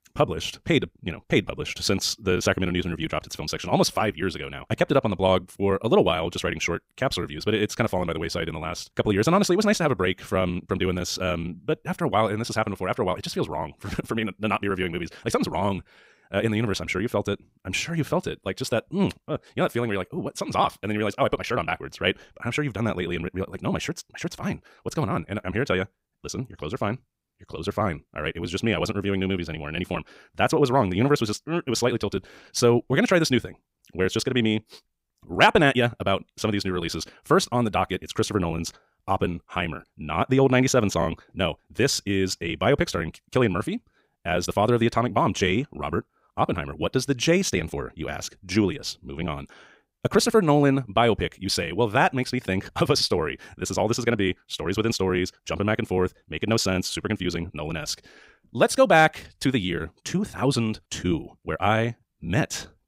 published. Paid. to you know paid published since the sacramento news and review dropped its film section almost five years ago now i kept it up on the blog for a little while just writing short capsule reviews but it's kind of fallen by the wayside in the last couple of years and honestly it was nice to have a break from from doing this um, but after a while and this has happened before after a while it just feels wrong for for me to, to not be reviewing movies like something's wrong uh, in the universe i'm sure you felt it I'm sure you felt it, like just that, mm, uh, you know that feeling where you're like, "Oh, what? Something's off," and then you realize, "Oh, I put my shirt on backwards, right?" But I'm sure you've done that lately, and re- like, no, my shirts, my shirts, fine. What's going on? And I'm here to tell you, listen, your clothes are fine. Your clothes are fine. All right, it was just me. I wasn't reviewing new movies anymore in any form. That's what was wrong. The universe was just—it was slightly tilted. So we're gonna try this new thing, where it's just gonna be me. Rapping at you about some of these new releases. First on the docket, it's Christopher Nolan's Oppenheimer. Not the old '97 song. No, this is a biopic starring C- Killian Murphy as the father of the atomic bomb, J. Robert Oppenheimer. What does the J stand for, you ask? Julius. Moving on. A Christopher Nolan biopic, you say. Well, that makes me think of a story. This is all this is going to be stories within stories, jumping back and forth, making no sense, super confusing, Nolan esque. Let's go back to the year 2002, where I met